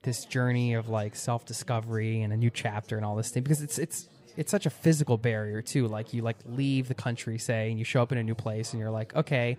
this journey of like self discovery and a new chapter and all this thing because it's it's it's such a physical barrier too. Like you like leave the country, say, and you show up in a new place and you're like, Okay,